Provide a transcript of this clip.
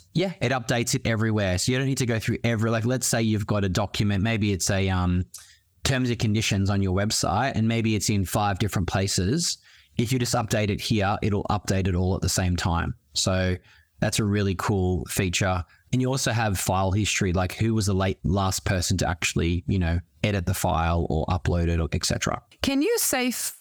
yeah, it updates it everywhere, so you don't need to go through every. Like, let's say you've got a document, maybe it's a um, terms and conditions on your website, and maybe it's in five different places. If you just update it here, it'll update it all at the same time. So that's a really cool feature. And you also have file history, like who was the late last person to actually, you know, edit the file or upload it or etc. Can you save? F-